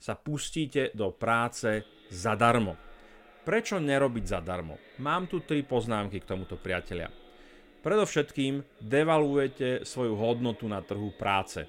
sa pustíte do práce zadarmo. Prečo nerobiť zadarmo? Mám tu tri poznámky k tomuto priatelia. Predovšetkým devalujete svoju hodnotu na trhu práce